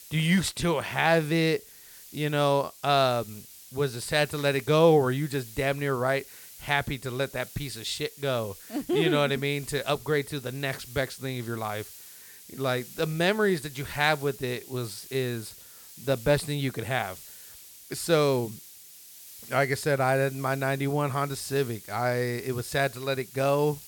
you still have it you know Um was it sad to let it go or were you just damn near right happy to let that piece of shit go you know what i mean to upgrade to the next best thing of your life like the memories that you have with it was is the best thing you could have so like i said i had my 91 honda civic i it was sad to let it go